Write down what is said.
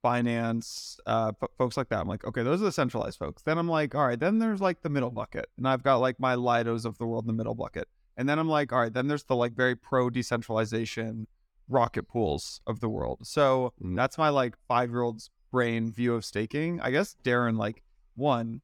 finance uh p- folks like that I'm like okay those are the centralized folks then I'm like all right then there's like the middle bucket and I've got like my lidos of the world in the middle bucket and then I'm like all right then there's the like very pro decentralization rocket pools of the world so mm-hmm. that's my like five-year-old's brain view of staking I guess Darren like one